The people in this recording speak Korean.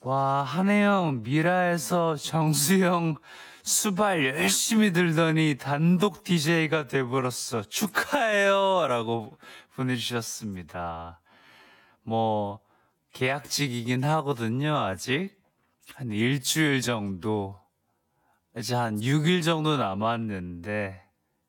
와 한혜영 미라에서 정수영 수발 열심히 들더니 단독 dj가 돼버렸어 축하해요라고 보내주셨습니다 뭐 계약직이긴 하거든요 아직 한 일주일 정도 이제 한 6일 정도 남았는데